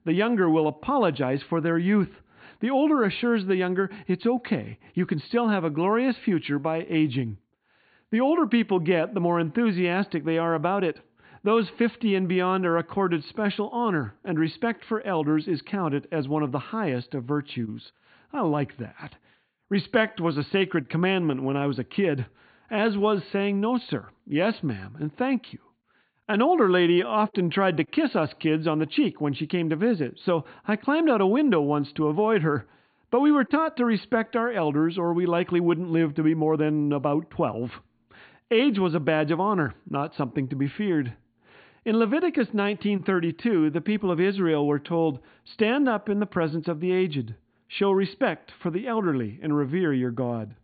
the younger will apologize for their youth. The older assures the younger, It's okay. You can still have a glorious future by aging. The older people get, the more enthusiastic they are about it. Those fifty and beyond are accorded special honor, and respect for elders is counted as one of the highest of virtues. I like that. Respect was a sacred commandment when I was a kid, as was saying no, sir, yes, ma'am, and thank you. An older lady often tried to kiss us kids on the cheek when she came to visit so I climbed out a window once to avoid her but we were taught to respect our elders or we likely wouldn't live to be more than about 12 age was a badge of honor not something to be feared in Leviticus 1932 the people of Israel were told stand up in the presence of the aged show respect for the elderly and revere your god